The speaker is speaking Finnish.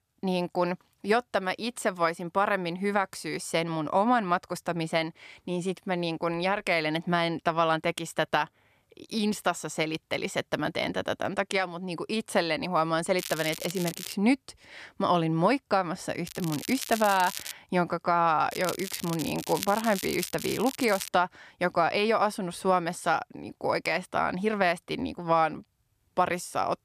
niin jotta mä itse voisin paremmin hyväksyä sen mun oman matkustamisen, niin sitten mä niin kun järkeilen, että mä en tavallaan tekisi tätä... Instassa selittelisi, että mä teen tätä tämän takia, mutta niin kuin itselleni huomaan selittäväni, että esimerkiksi nyt mä olin moikkaamassa yhtä mun ystävää, jonka kaa jo yksi mun niin kuin parhaimpia ystäviä lukiosta, joka ei ole asunut Suomessa niin kuin oikeastaan hirveästi, niin kuin vaan parissa